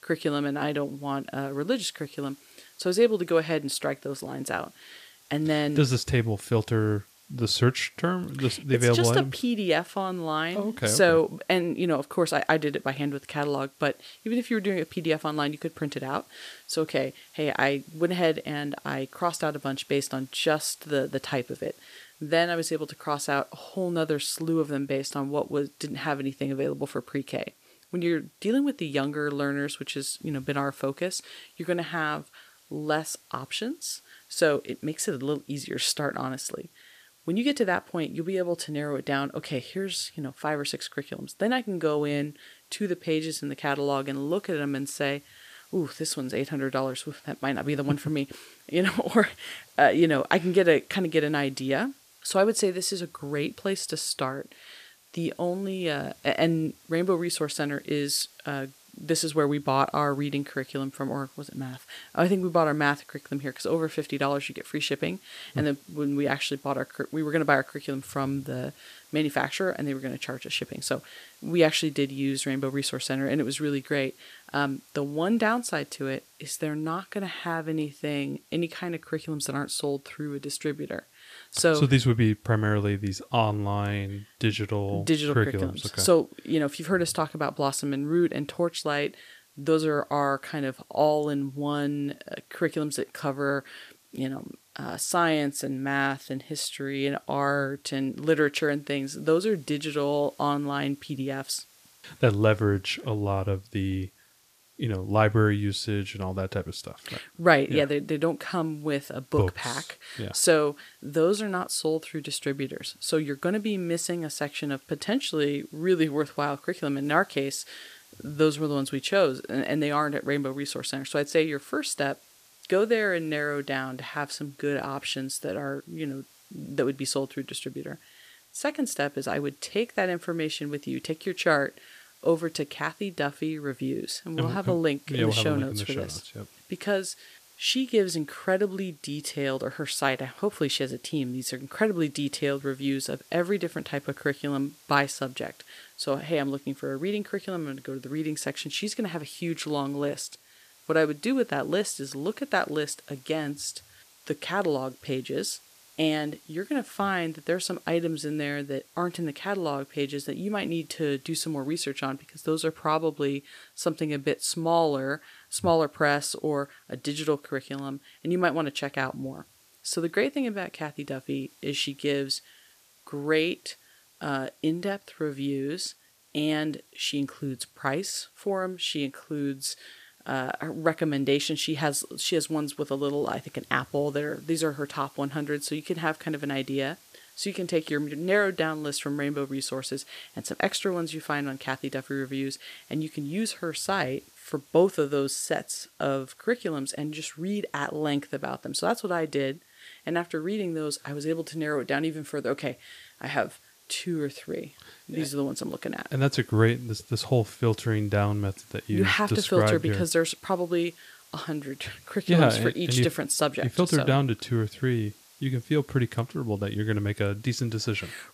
curriculum and I don't want a religious curriculum. So, I was able to go ahead and strike those lines out. And then, does this table filter? The search term, the, the it's available. It's just items? a PDF online, oh, okay. So, okay. and you know, of course, I, I did it by hand with the catalog, but even if you were doing a PDF online, you could print it out. So, okay, hey, I went ahead and I crossed out a bunch based on just the the type of it. Then I was able to cross out a whole other slew of them based on what was didn't have anything available for pre K. When you're dealing with the younger learners, which has you know been our focus, you're going to have less options, so it makes it a little easier to start, honestly. When you get to that point, you'll be able to narrow it down. Okay, here's, you know, five or six curriculums. Then I can go in to the pages in the catalog and look at them and say, "Ooh, this one's $800. That might not be the one for me." You know, or uh, you know, I can get a kind of get an idea. So I would say this is a great place to start. The only uh and Rainbow Resource Center is uh, this is where we bought our reading curriculum from or was it math i think we bought our math curriculum here because over $50 you get free shipping mm-hmm. and then when we actually bought our we were going to buy our curriculum from the manufacturer and they were going to charge us shipping so we actually did use rainbow resource center and it was really great um, the one downside to it is they're not going to have anything any kind of curriculums that aren't sold through a distributor so so these would be primarily these online digital digital curriculums, curriculums. Okay. so you know if you've heard us talk about blossom and root and torchlight those are our kind of all in one curriculums that cover, you know, uh, science and math and history and art and literature and things. Those are digital online PDFs that leverage a lot of the, you know, library usage and all that type of stuff. Right. right. Yeah. yeah they, they don't come with a book Books. pack. Yeah. So those are not sold through distributors. So you're going to be missing a section of potentially really worthwhile curriculum. In our case, those were the ones we chose and they aren't at rainbow resource center so i'd say your first step go there and narrow down to have some good options that are you know that would be sold through distributor second step is i would take that information with you take your chart over to kathy duffy reviews and we'll, and we'll have a link in, we'll the, show a link in the show for notes for this yeah. because she gives incredibly detailed or her site hopefully she has a team these are incredibly detailed reviews of every different type of curriculum by subject so hey i'm looking for a reading curriculum i'm going to go to the reading section she's going to have a huge long list what i would do with that list is look at that list against the catalog pages and you're going to find that there's some items in there that aren't in the catalog pages that you might need to do some more research on because those are probably something a bit smaller smaller press or a digital curriculum and you might want to check out more so the great thing about kathy duffy is she gives great uh, in-depth reviews and she includes price for them she includes uh, a recommendation she has she has ones with a little i think an apple there these are her top 100 so you can have kind of an idea so you can take your narrowed down list from rainbow resources and some extra ones you find on kathy duffy reviews and you can use her site for both of those sets of curriculums and just read at length about them so that's what i did and after reading those i was able to narrow it down even further okay i have two or three these yeah. are the ones i'm looking at and that's a great this this whole filtering down method that you You have to filter here. because there's probably a hundred curriculums yeah, for and, each and you, different subject You filter so. down to two or three you can feel pretty comfortable that you're going to make a decent decision